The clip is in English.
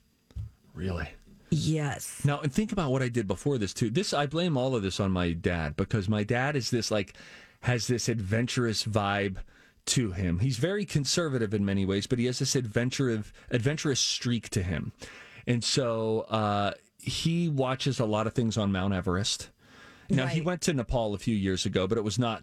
Really? Yes. Now, and think about what I did before this too. This I blame all of this on my dad because my dad is this like has this adventurous vibe to him. He's very conservative in many ways, but he has this adventurous adventurous streak to him. And so uh, he watches a lot of things on Mount Everest. Now right. he went to Nepal a few years ago, but it was not